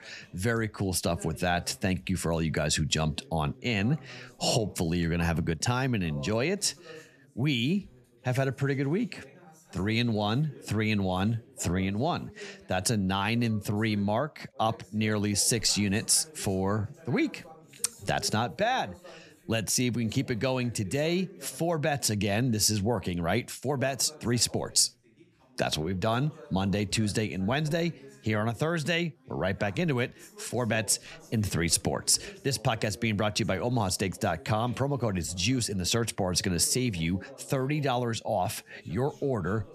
very cool stuff. With that, thank you for all you guys who jumped on in. Hopefully, you're going to have a good time and enjoy it. We have had a pretty good week. Three and one, three and one, three and one. That's a nine and three mark up nearly six units for the week. That's not bad. Let's see if we can keep it going today. Four bets again. This is working, right? Four bets, three sports. That's what we've done Monday, Tuesday, and Wednesday. Here on a Thursday, we're right back into it. Four bets in three sports. This podcast being brought to you by omahastakes.com. Promo code is juice in the search bar. It's going to save you $30 off your order.